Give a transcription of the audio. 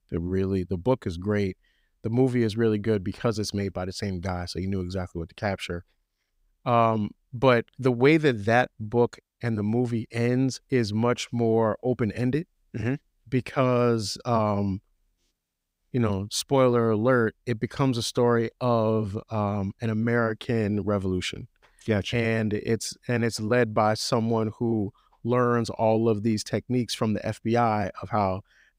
It really, the book is great. The movie is really good because it's made by the same guy, so he knew exactly what to capture. Um, but the way that that book and the movie ends is much more open ended. Mm-hmm. Because um, you know, spoiler alert, it becomes a story of um, an American revolution, gotcha. and it's and it's led by someone who learns all of these techniques from the FBI of how